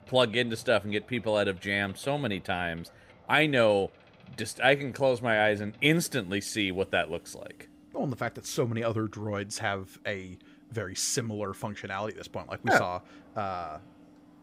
plug into stuff and get people out of jam so many times. I know. Just I can close my eyes and instantly see what that looks like. Oh, and the fact that so many other droids have a very similar functionality at this point. Like we yeah. saw, uh, uh